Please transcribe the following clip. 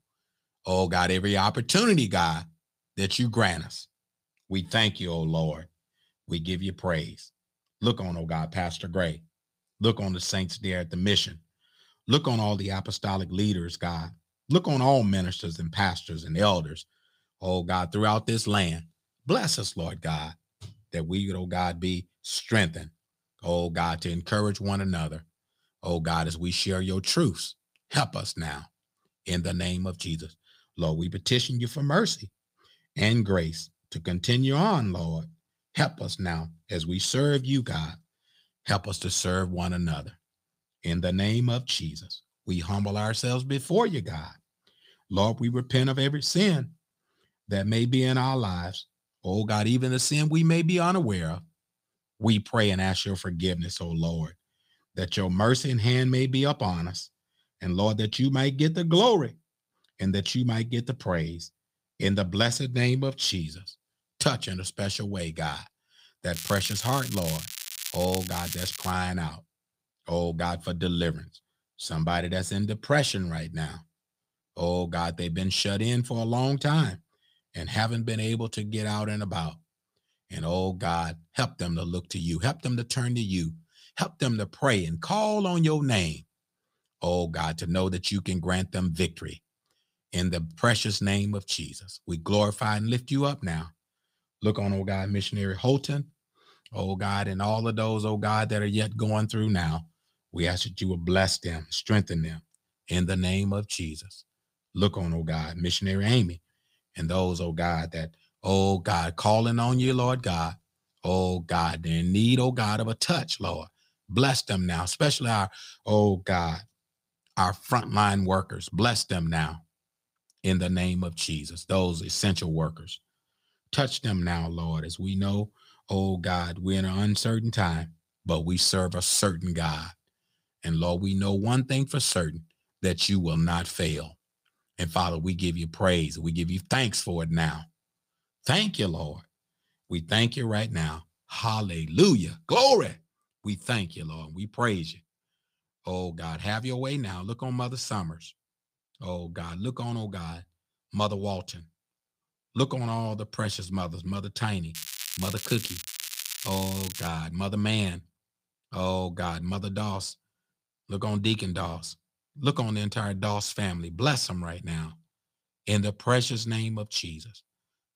Oh God, every opportunity, God, that you grant us, we thank you, oh Lord. We give you praise. Look on, oh God, Pastor Gray. Look on the saints there at the mission. Look on all the apostolic leaders, God. Look on all ministers and pastors and elders. Oh God, throughout this land, bless us, Lord God, that we, oh God, be strengthened. Oh God, to encourage one another. Oh God, as we share your truths, help us now in the name of Jesus. Lord, we petition you for mercy and grace to continue on, Lord. Help us now as we serve you, God. Help us to serve one another. In the name of Jesus, we humble ourselves before you, God. Lord, we repent of every sin that may be in our lives. Oh, God, even the sin we may be unaware of, we pray and ask your forgiveness, oh Lord, that your mercy and hand may be upon us, and Lord, that you might get the glory. And that you might get the praise in the blessed name of Jesus. Touch in a special way, God, that precious heart, Lord. Oh, God, that's crying out. Oh, God, for deliverance. Somebody that's in depression right now. Oh, God, they've been shut in for a long time and haven't been able to get out and about. And, oh, God, help them to look to you. Help them to turn to you. Help them to pray and call on your name. Oh, God, to know that you can grant them victory. In the precious name of Jesus, we glorify and lift you up now. Look on, oh God, missionary Holton, oh God, and all of those, oh God, that are yet going through now, we ask that you will bless them, strengthen them in the name of Jesus. Look on, oh God, missionary Amy and those, oh God, that, oh God, calling on you, Lord God, oh God, they need, oh God, of a touch, Lord, bless them now, especially our, oh God, our frontline workers, bless them now. In the name of Jesus, those essential workers touch them now, Lord. As we know, oh God, we're in an uncertain time, but we serve a certain God. And Lord, we know one thing for certain that you will not fail. And Father, we give you praise. We give you thanks for it now. Thank you, Lord. We thank you right now. Hallelujah. Glory. We thank you, Lord. We praise you. Oh God, have your way now. Look on Mother Summers. Oh, God, look on, oh, God, Mother Walton. Look on all the precious mothers, Mother Tiny, Mother Cookie. Oh, God, Mother Man. Oh, God, Mother Doss. Look on Deacon Doss. Look on the entire Doss family. Bless them right now in the precious name of Jesus.